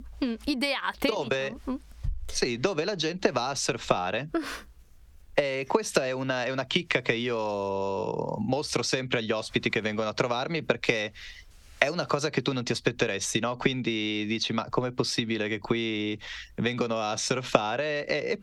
mm, ideate, dove, sì, dove la gente va a surfare. e questa è una, è una chicca che io mostro sempre agli ospiti che vengono a trovarmi perché... È una cosa che tu non ti aspetteresti, no? Quindi dici: Ma com'è possibile che qui vengano a surfare? E-